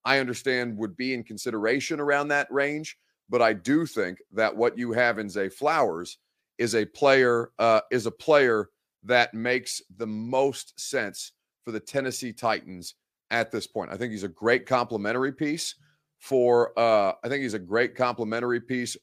I understand would be in consideration around that range. But I do think that what you have in Zay Flowers is a player uh, is a player that makes the most sense for the Tennessee Titans at this point. I think he's a great complimentary piece for. Uh, I think he's a great complimentary piece